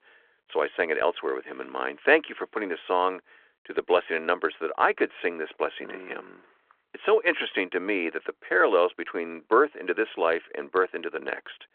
so I sang it elsewhere with him in mind. Thank you for putting the song to the blessing in numbers so that I could sing this blessing mm. to him. It's so interesting to me that the parallels between birth into this life and birth into the next